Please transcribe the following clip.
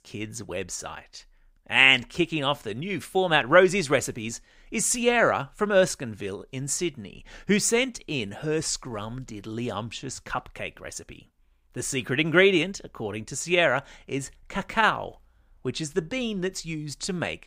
Kids website. And kicking off the new format Rosie's Recipes, is Sierra from Erskineville in Sydney, who sent in her scrum diddlyumptious cupcake recipe. The secret ingredient, according to Sierra, is cacao, which is the bean that's used to make